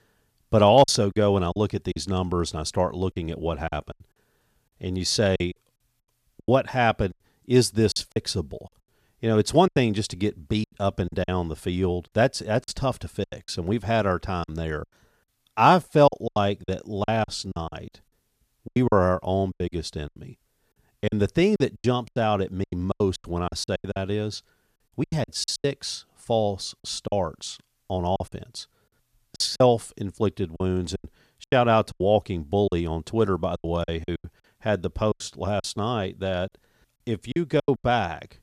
but I also go and I look at these numbers and I start looking at what happened. And you say, what happened? Is this fixable? You know, it's one thing just to get beat up and down the field. That's, that's tough to fix, and we've had our time there. I felt like that last night we were our own biggest enemy. And the thing that jumps out at me most when I say that is we had six false starts on offense, self inflicted wounds and shout out to Walking Bully on Twitter by the way, who had the post last night that if you go back